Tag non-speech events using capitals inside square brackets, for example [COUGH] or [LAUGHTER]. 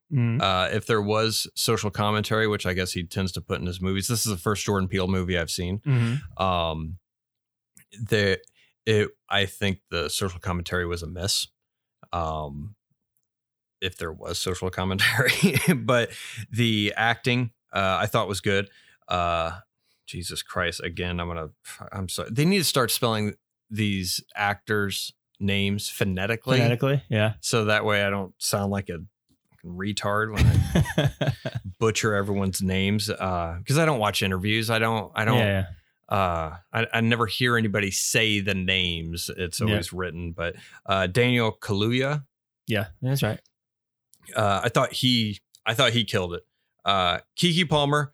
Uh if there was social commentary, which I guess he tends to put in his movies. This is the first Jordan Peele movie I've seen. Mm-hmm. Um the, it, I think the social commentary was a miss. Um if there was social commentary, [LAUGHS] but the acting, uh, I thought was good. Uh, Jesus Christ. Again, I'm going to, I'm sorry. They need to start spelling these actors names phonetically. Phonetically, Yeah. So that way I don't sound like a retard when I [LAUGHS] butcher everyone's names. Uh, cause I don't watch interviews. I don't, I don't, yeah, yeah. uh, I, I never hear anybody say the names it's always yeah. written, but, uh, Daniel Kaluuya. Yeah, that's right uh i thought he i thought he killed it uh kiki palmer